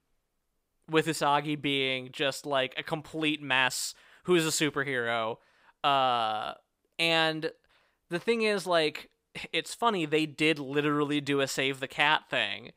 with Isagi being just like a complete mess who is a superhero, uh. And the thing is, like, it's funny they did literally do a save the cat thing,